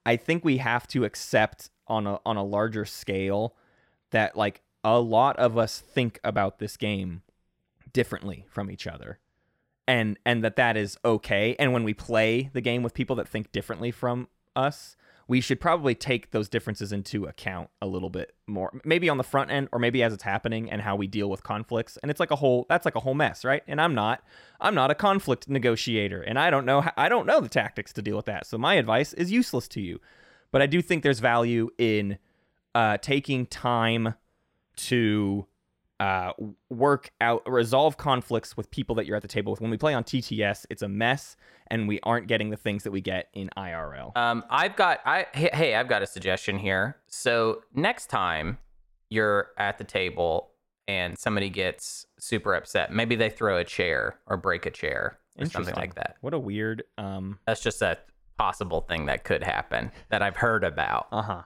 I think we have to accept on a on a larger scale that like a lot of us think about this game differently from each other, and and that that is okay, and when we play the game with people that think differently from us we should probably take those differences into account a little bit more maybe on the front end or maybe as it's happening and how we deal with conflicts and it's like a whole that's like a whole mess right and i'm not i'm not a conflict negotiator and i don't know how, i don't know the tactics to deal with that so my advice is useless to you but i do think there's value in uh taking time to uh, work out, resolve conflicts with people that you're at the table with. When we play on TTS, it's a mess, and we aren't getting the things that we get in IRL. Um, I've got, I hey, hey, I've got a suggestion here. So next time you're at the table and somebody gets super upset, maybe they throw a chair or break a chair or something like that. What a weird. Um, that's just a possible thing that could happen that I've heard about. Uh